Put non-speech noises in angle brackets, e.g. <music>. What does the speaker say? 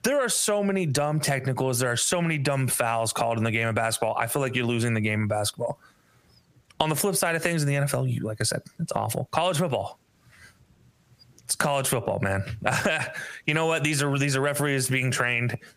There are so many dumb technicals, there are so many dumb fouls called in the game of basketball. I feel like you're losing the game of basketball. On the flip side of things in the NFL, like I said, it's awful. College football. It's college football, man. <laughs> you know what? These are these are referees being trained